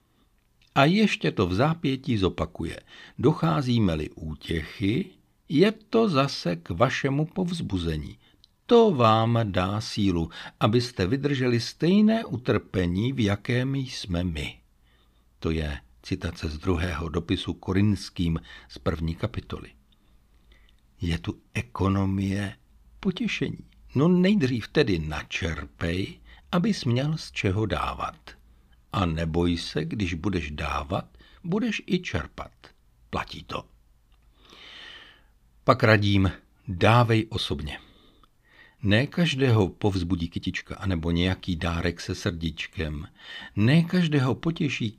A ještě to v zápětí zopakuje. Docházíme-li útěchy, je to zase k vašemu povzbuzení. To vám dá sílu, abyste vydrželi stejné utrpení, v jakém jsme my. To je citace z druhého dopisu Korinským z první kapitoly. Je tu ekonomie potěšení. No nejdřív tedy načerpej, abys měl z čeho dávat. A neboj se, když budeš dávat, budeš i čerpat. Platí to. Pak radím, dávej osobně. Ne každého povzbudí kytička anebo nějaký dárek se srdíčkem. Ne každého potěší